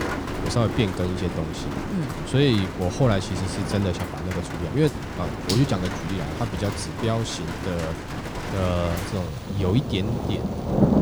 ，有稍微变更一些东西，嗯，所以我后来其实是真的想把那个处理掉，因为啊、哦，我就讲个举例啦，它比较指标型的的这种有一点点